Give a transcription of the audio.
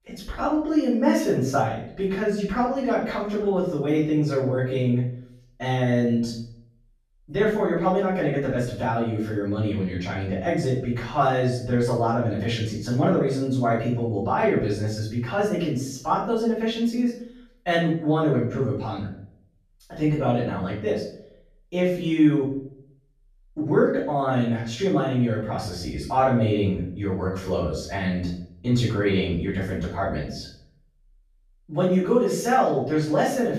it's probably a mess inside because you probably got comfortable with the way things are working. And therefore, you're probably not going to get the best value for your money when you're trying to exit because there's a lot of inefficiencies. And one of the reasons why people will buy your business is because they can spot those inefficiencies and want to improve upon them. I think about it now like this. If you work on streamlining your processes, automating your workflows, and integrating your different departments, when you go to sell, there's less